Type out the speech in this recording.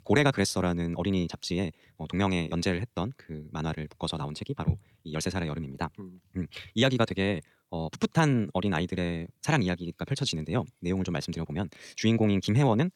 고래가 그랬어라는 어린이 잡지에 어, 동명의 연재를 했던 그 만화를 묶어서 나온 책이 바로 음. 이1 3 살의 여름입니다. 음. 음, 이야기가 되게 어, 풋풋한 어린 아이들의 사랑 이야기가 펼쳐지는데요. 내용을 좀 말씀드려 보면 주인공인 김혜원은